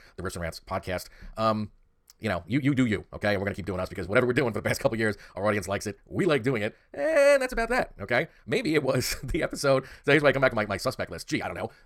the Rifts and Rats podcast. Um, you know you you do you, okay and we're gonna keep doing us because whatever we're doing for the past couple years, our audience likes it. We like doing it and that's about that, okay? Maybe it was the episode. So here's why I come back to my, my suspect list. Gee, I don't know.